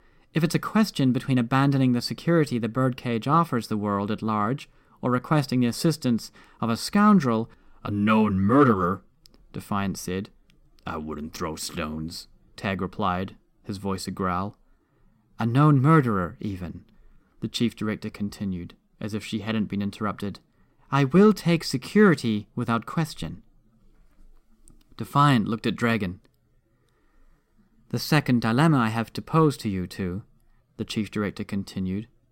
If it's a question between abandoning the security the birdcage offers the world at large, or requesting the assistance of a scoundrel, a known murderer, Defiant said. I wouldn't throw stones, Tag replied, his voice a growl. A known murderer, even, the Chief Director continued, as if she hadn't been interrupted. I will take security without question. Defiant looked at Dragon. The second dilemma I have to pose to you two, the Chief Director continued,